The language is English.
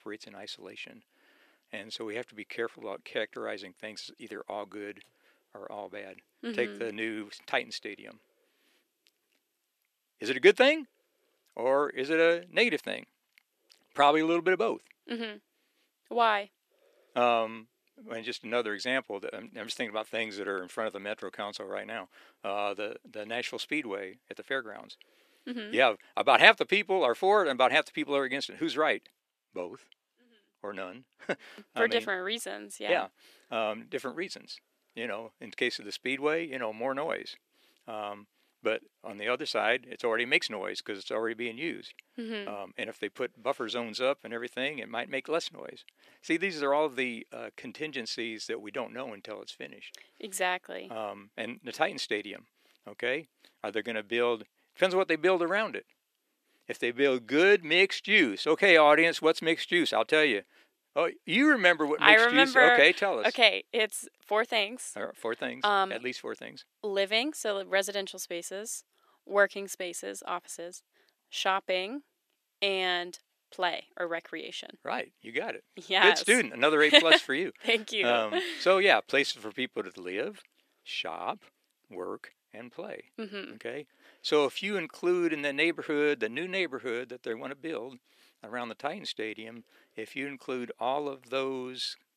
in isolation and so we have to be careful about characterizing things as either all good or all bad mm-hmm. take the new titan stadium is it a good thing or is it a negative thing probably a little bit of both Mm-hmm. why Um... And just another example that I'm just thinking about things that are in front of the Metro Council right now, uh, the the Nashville Speedway at the fairgrounds. Mm-hmm. Yeah, about half the people are for it, and about half the people are against it. Who's right? Both, mm-hmm. or none? for I different mean, reasons, yeah. Yeah, um, different reasons. You know, in the case of the Speedway, you know, more noise. Um, but on the other side, it's already makes noise because it's already being used. Mm-hmm. Um, and if they put buffer zones up and everything, it might make less noise. See these are all the uh, contingencies that we don't know until it's finished. Exactly. Um, and the Titan Stadium, okay? Are they going to build depends on what they build around it. If they build good mixed use. Okay, audience, what's mixed use? I'll tell you. Oh, you remember what mixed use? is. Okay, tell us. Okay, it's four things. Right, four things. Um, at least four things. Living, so residential spaces, working spaces, offices, shopping, and Play or recreation. Right, you got it. Yeah, good student. Another A plus for you. Thank you. Um, so yeah, places for people to live, shop, work, and play. Mm-hmm. Okay. So if you include in the neighborhood the new neighborhood that they want to build around the Titan Stadium, if you include all of those